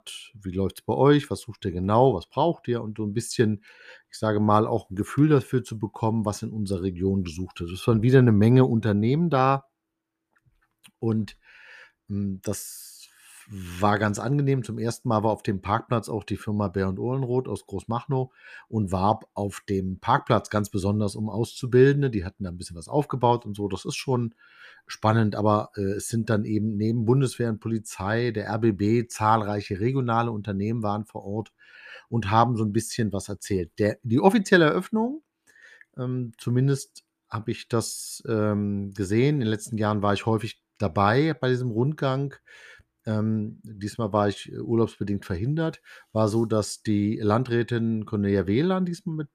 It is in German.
Wie läuft es bei euch? Was sucht ihr genau? Was braucht ihr? Und so ein bisschen. Ich sage mal, auch ein Gefühl dafür zu bekommen, was in unserer Region gesucht ist. Es waren wieder eine Menge Unternehmen da und das war ganz angenehm. Zum ersten Mal war auf dem Parkplatz auch die Firma Bär und Ohrenroth aus Großmachnow und Warb auf dem Parkplatz ganz besonders, um Auszubildende. Die hatten da ein bisschen was aufgebaut und so. Das ist schon spannend, aber es sind dann eben neben Bundeswehr und Polizei, der RBB, zahlreiche regionale Unternehmen waren vor Ort. Und haben so ein bisschen was erzählt. Der, die offizielle Eröffnung, ähm, zumindest habe ich das ähm, gesehen, in den letzten Jahren war ich häufig dabei bei diesem Rundgang. Ähm, diesmal war ich urlaubsbedingt verhindert. War so, dass die Landrätin Cornelia Wähler diesmal mit